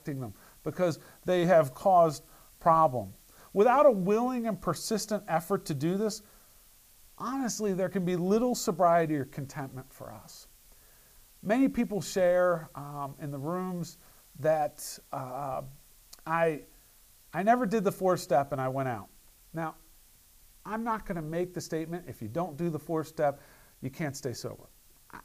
them? because they have caused problem. without a willing and persistent effort to do this, honestly, there can be little sobriety or contentment for us. many people share um, in the rooms that uh, I, I never did the four step and i went out. now, i'm not going to make the statement if you don't do the four step, you can't stay sober.